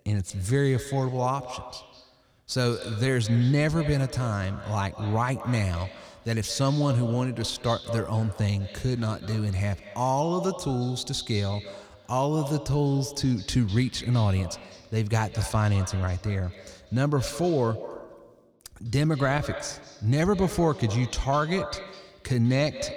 and it's very affordable options. So there's never been a time like right now that if someone who wanted to start their own thing could not do and have all of the tools to scale, all of the tools to to reach an audience, they've got the financing right there. Number four demographics never before could you target connect